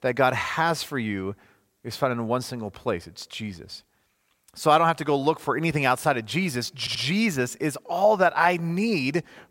that God has for you is found in one single place it's Jesus. So I don't have to go look for anything outside of Jesus. Jesus is all that I need